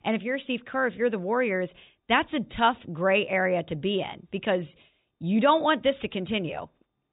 And if you're Steve Kerr, if you're the Warriors, that's a tough gray area to be in because you don't want this to continue.